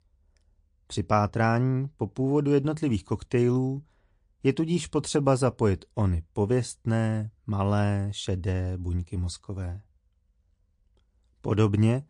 Při pátrání po původu jednotlivých koktejlů je tudíž potřeba zapojit ony pověstné, malé, šedé buňky mozkové. Podobně